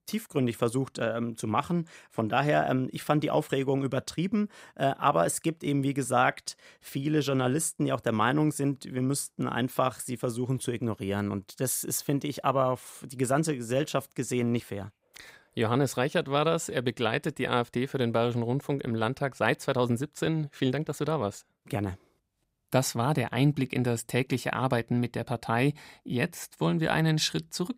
tiefgründig versucht ähm, zu machen. Von daher, ähm, ich fand die Aufregung übertrieben, äh, aber es gibt eben, wie gesagt, viele Journalisten, die auch der Meinung sind, wir müssten einfach sie versuchen zu ignorieren. Und das ist, finde ich, aber auf die gesamte Gesellschaft gesehen nicht fair. Johannes Reichert war das, er begleitet die AfD für den Bayerischen Rundfunk im Landtag seit 2017. Vielen Dank, dass du da warst. Gerne. Das war der Einblick in das tägliche Arbeiten mit der Partei. Jetzt wollen wir einen Schritt